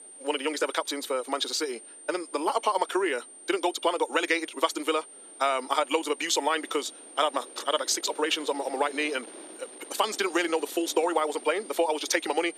one of the youngest ever captains for, for Manchester City, and then the latter part of my career didn't go to plan. I got relegated with Aston Villa. Um, I had loads of abuse online because I had my I had like six operations on my, on my right knee, and the fans didn't really know the full story why I wasn't playing. They thought I was just taking my money